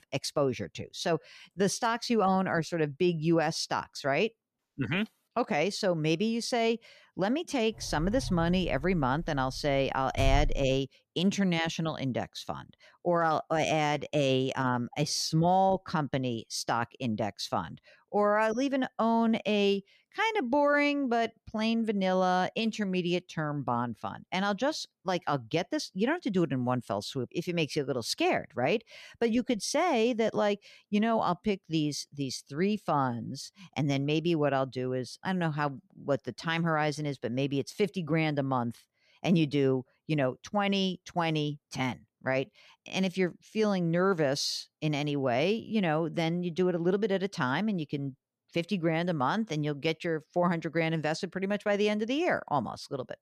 exposure to so the stocks you own are sort of big u.s stocks right mm-hmm. okay so maybe you say let me take some of this money every month, and I'll say I'll add a international index fund, or I'll add a um, a small company stock index fund, or I'll even own a kind of boring but plain vanilla intermediate term bond fund. And I'll just like I'll get this. You don't have to do it in one fell swoop if it makes you a little scared, right? But you could say that like you know I'll pick these these three funds, and then maybe what I'll do is I don't know how what the time horizon. Is, but maybe it's 50 grand a month and you do, you know, 20, 20, 10, right? And if you're feeling nervous in any way, you know, then you do it a little bit at a time and you can. 50 grand a month, and you'll get your 400 grand invested pretty much by the end of the year, almost a little bit